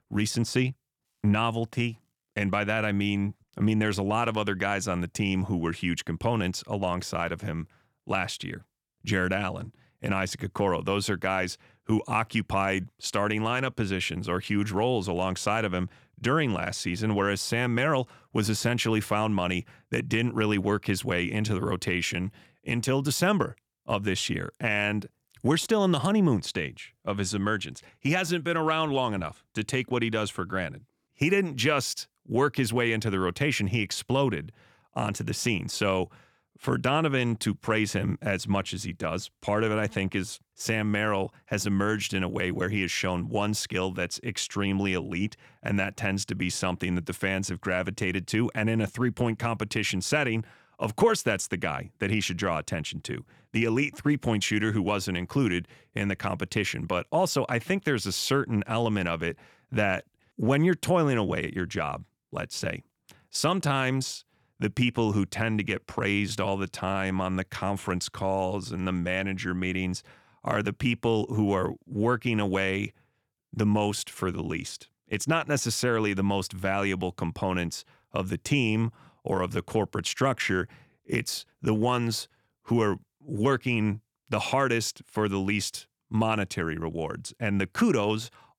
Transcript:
recency novelty and by that i mean i mean there's a lot of other guys on the team who were huge components alongside of him last year jared allen and Isaac Okoro those are guys who occupied starting lineup positions or huge roles alongside of him during last season whereas Sam Merrill was essentially found money that didn't really work his way into the rotation until December of this year and we're still in the honeymoon stage of his emergence he hasn't been around long enough to take what he does for granted he didn't just work his way into the rotation he exploded onto the scene so for Donovan to praise him as much as he does, part of it I think is Sam Merrill has emerged in a way where he has shown one skill that's extremely elite, and that tends to be something that the fans have gravitated to. And in a three point competition setting, of course, that's the guy that he should draw attention to the elite three point shooter who wasn't included in the competition. But also, I think there's a certain element of it that when you're toiling away at your job, let's say, sometimes. The people who tend to get praised all the time on the conference calls and the manager meetings are the people who are working away the most for the least. It's not necessarily the most valuable components of the team or of the corporate structure, it's the ones who are working the hardest for the least monetary rewards. And the kudos